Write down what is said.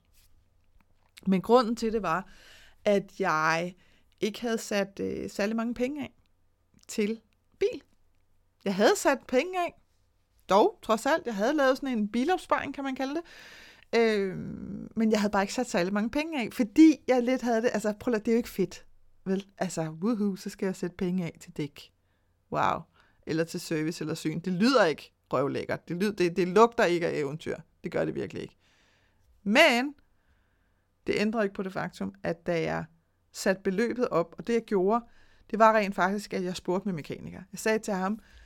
Men grunden til det var, at jeg ikke havde sat øh, særlig mange penge af til bil. Jeg havde sat penge af. Dog, trods alt, jeg havde lavet sådan en bilopsparing, kan man kalde det. Øh, men jeg havde bare ikke sat særlig mange penge af, fordi jeg lidt havde det. Altså, prøv at lade, det er jo ikke fedt. Vel, altså, woohoo, så skal jeg sætte penge af til dæk. Wow. Eller til service eller syn. Det lyder ikke røvlækkert. Det, lyder, det, det lugter ikke af eventyr. Det gør det virkelig ikke. Men... Det ændrer ikke på det faktum, at da jeg satte beløbet op, og det jeg gjorde, det var rent faktisk, at jeg spurgte med mekaniker. Jeg sagde til ham,